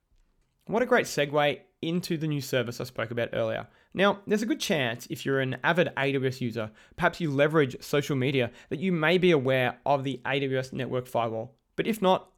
what a great segue into the new service I spoke about earlier. Now, there's a good chance if you're an avid AWS user, perhaps you leverage social media, that you may be aware of the AWS network firewall. But if not,